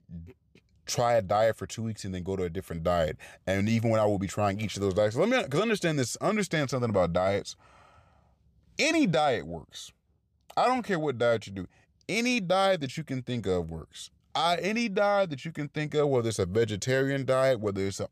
Try a diet for two weeks and then go to a different diet. And even when I will be trying each of those diets, let me because understand this. Understand something about diets. Any diet works. I don't care what diet you do. Any diet that you can think of works. Uh, any diet that you can think of, whether it's a vegetarian diet, whether it's an